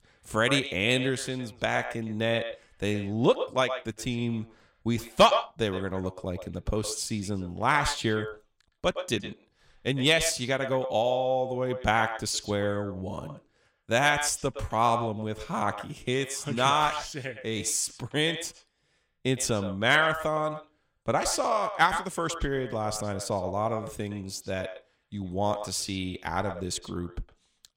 Freddie Anderson's back in net. They look like the team we thought they were going to look like in the postseason last year, but didn't. And yes, you got to go all the way back to square one. That's the problem with hockey. It's 100%. not a sprint, it's a marathon. But I saw after the first period last night, I saw a lot of the things that you want to see out of this group.